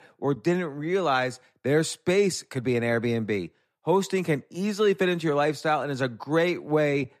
or didn't realize their space could be an Airbnb. Hosting can easily fit into your lifestyle and is a great way